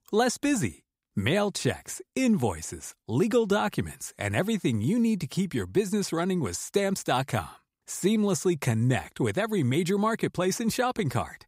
less busy. Mail checks, invoices, legal documents, and everything you need to keep your business running with Stamps.com. Seamlessly connect with every major marketplace and shopping cart.